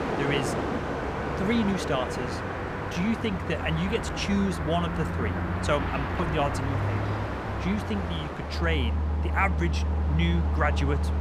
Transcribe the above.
there is three new starters, do you think that and you get to choose one of the three? So I'm putting the odds in your favor. Do you think that you could train the average new graduate